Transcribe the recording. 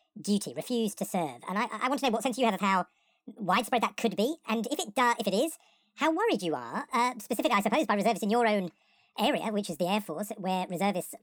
duty, refuse to serve. And I, I want to know what sense you have of how. Widespread that could be, and if it uh, if it is, how worried you are, uh, specifically, I suppose, by reservists in your own area, which is the air force, where reservists